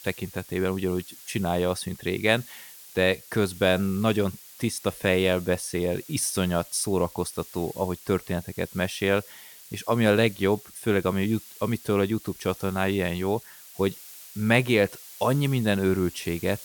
tekintetében ugyanúgy csinálja azt, mint régen, de közben nagyon Tiszta fejjel beszél, iszonyat szórakoztató, ahogy történeteket mesél, és ami a legjobb, főleg ami, amitől a YouTube csatornál ilyen jó, hogy megélt annyi minden örültséget,